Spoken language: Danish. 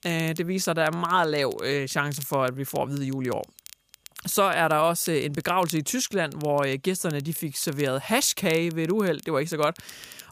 Det viser, at der er meget lav chance for, at vi får hvidhjul i år. Så er der også en begravelse i Tyskland, hvor gæsterne de fik serveret hashkage ved et uheld. Det var ikke så godt.